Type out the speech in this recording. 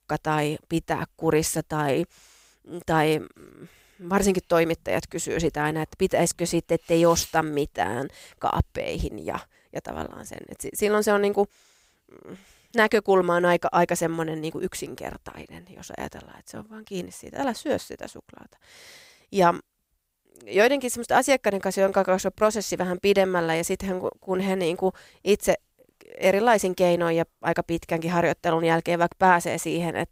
tai pitää kurissa tai... tai varsinkin toimittajat kysyvät sitä aina, että pitäisikö sitten, ettei ei osta mitään kaapeihin ja, ja, tavallaan sen. Et silloin se on niinku, Näkökulma on aika, aika semmoinen niinku yksinkertainen, jos ajatellaan, että se on vaan kiinni siitä. Älä syö sitä suklaata. Ja joidenkin asiakkaiden kanssa, jonka kanssa on prosessi vähän pidemmällä, ja sitten kun he niinku itse erilaisin keinoin ja aika pitkänkin harjoittelun jälkeen vaikka pääsee siihen,